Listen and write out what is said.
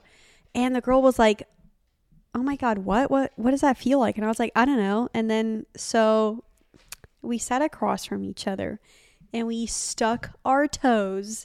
and the girl was like oh my god what what what does that feel like and i was like i don't know and then so we sat across from each other and we stuck our toes